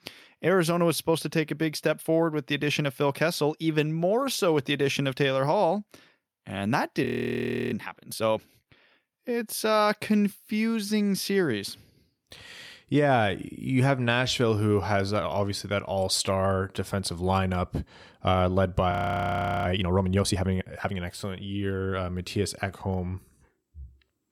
Arizona was supposed to take a big step forward with the addition of Phil Kessel, even more so with the addition of Taylor Hall, and that didn't happen. So it's a confusing series. Yeah, you have Nashville, who has obviously that all-star defensive lineup, uh, led by you know Roman Yossi having having an excellent year, uh, Matthias Ekholm.